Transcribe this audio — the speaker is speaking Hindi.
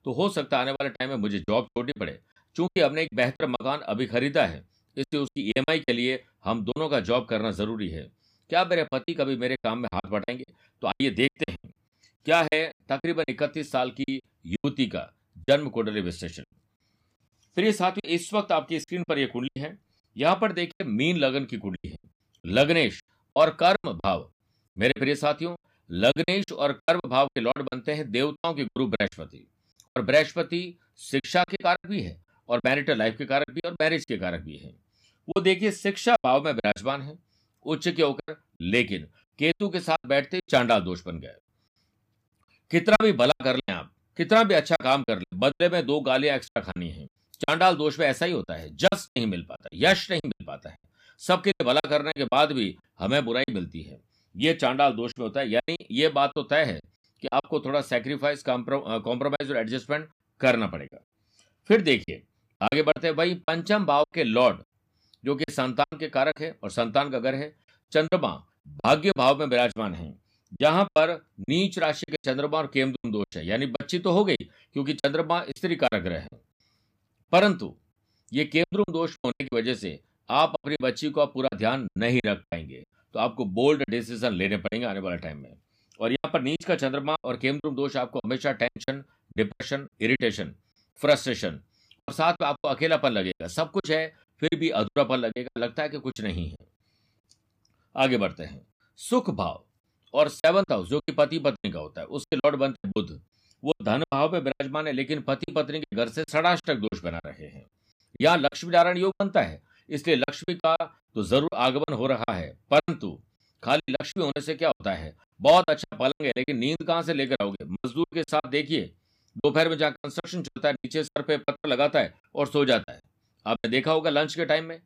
तो हो सकता आने वाले टाइम में मुझे जॉब छोड़नी पड़े चूंकि हमने एक बेहतर मकान अभी खरीदा है इसलिए उसकी ई के लिए हम दोनों का जॉब करना जरूरी है क्या मेरे पति कभी मेरे काम में हाथ बटाएंगे तो आइए देखते हैं क्या है तकरीबन इकतीस साल की युवती का जन्म कुंडली विश्लेषण प्रिय साथियों इस वक्त आपकी स्क्रीन पर यह कुंडली है यहां पर देखिए मीन लगन की कुंडली है लग्नेश और कर्म भाव मेरे प्रिय साथियों लग्नेश और कर्म भाव के लॉर्ड बनते हैं देवताओं के गुरु बृहस्पति और बृहस्पति शिक्षा के कारक भी है और बैरिटर लाइफ के कारक भी और मैरिज के कारक भी है वो देखिए शिक्षा भाव में विराजमान है उच्च के होकर लेकिन केतु के साथ बैठते चांडाल दोष बन गए कितना भी भला कर ले आप कितना भी अच्छा काम कर ले बदले में दो गालियां एक्स्ट्रा खानी है चांडाल दोष में ऐसा ही होता है जस नहीं मिल पाता यश नहीं मिल पाता है सबके लिए भला करने के बाद भी हमें बुराई मिलती है यह चांडाल दोष में होता है यानी यह बात तो तय है कि आपको थोड़ा सेक्रीफाइस कॉम्प्रोमाइज और एडजस्टमेंट करना पड़ेगा फिर देखिए आगे बढ़ते हैं भाई पंचम भाव के लॉर्ड जो कि संतान के कारक है और संतान का घर है चंद्रमा भाग्य भाव में विराजमान है यहां पर नीच राशि के चंद्रमा और केमद्रुम दोष है यानी बच्ची तो हो गई क्योंकि चंद्रमा स्त्री कारक ग्रह है परंतु ये केमद्रुम दोष में होने की वजह से आप अपनी बच्ची को पूरा ध्यान नहीं रख पाएंगे तो आपको बोल्ड डिसीजन लेने पड़ेंगे आने वाले टाइम में और यहां पर नीच का चंद्रमा और केमद्रुम दोष आपको हमेशा टेंशन डिप्रेशन इरिटेशन फ्रस्ट्रेशन और साथ में आपको अकेलापन लगेगा सब कुछ है फिर भी अधूरा पल लगेगा लगता है कि कुछ नहीं है आगे बढ़ते हैं सुख भाव और सेवंथ हाउस जो कि पति पत्नी का होता है उसके लॉर्ड बनते हैं बुद्ध वो धन भाव पे विराजमान है लेकिन पति पत्नी के घर से सड़ाष्टक दोष बना रहे हैं यहां लक्ष्मी नारायण योग बनता है इसलिए लक्ष्मी का तो जरूर आगमन हो रहा है परंतु खाली लक्ष्मी होने से क्या होता है बहुत अच्छा पलंग है लेकिन नींद कहां से लेकर आओगे मजदूर के साथ देखिए दोपहर में जहां कंस्ट्रक्शन चलता है नीचे सर पे पत्थर लगाता है और सो जाता है आपने देखा होगा लंच के टाइम में